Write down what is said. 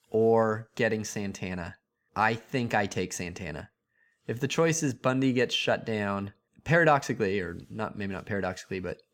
or getting santana i think i take santana if the choice is bundy gets shut down paradoxically or not maybe not paradoxically but